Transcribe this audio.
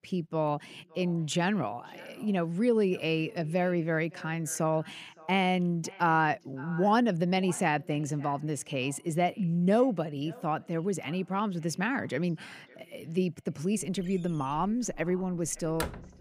people in general you know really a, a very very kind soul and uh, one of the many sad things involved in this case is that nobody thought there was any problems with this marriage i mean the the police interviewed the moms everyone was still